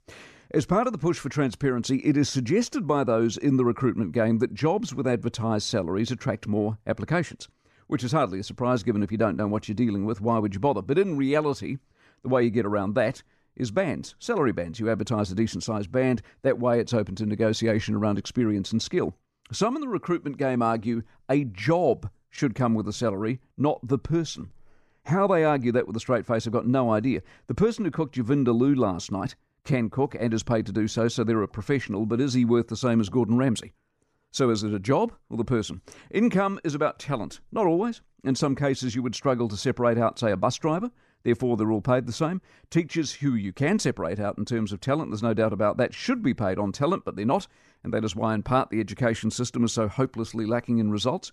As part of the push for transparency, it is suggested by those in the recruitment game that jobs with advertised salaries attract more applications. Which is hardly a surprise given if you don't know what you're dealing with, why would you bother? But in reality, the way you get around that is bands, salary bands. You advertise a decent sized band, that way it's open to negotiation around experience and skill. Some in the recruitment game argue a job should come with a salary, not the person. How they argue that with a straight face, I've got no idea. The person who cooked your Vindaloo last night can cook and is paid to do so, so they're a professional. But is he worth the same as Gordon Ramsay? So is it a job or the person? Income is about talent, not always. In some cases, you would struggle to separate out, say, a bus driver, therefore they're all paid the same. Teachers who you can separate out in terms of talent, there's no doubt about that, should be paid on talent, but they're not. And that is why, in part, the education system is so hopelessly lacking in results.